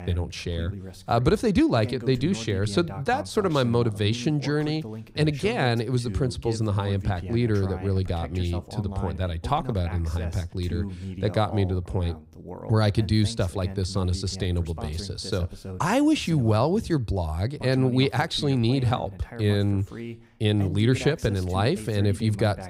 they don't share. Uh, but if they do like it, they do share. So that's sort of my motivation journey. And again, it was the principles in the high impact leader that really got me to the point that I talk about in the high impact leader that got me to the point. Where I could do stuff like this on a sustainable basis. So I wish you well with your blog, and we actually need help in in leadership and in life. And if you've got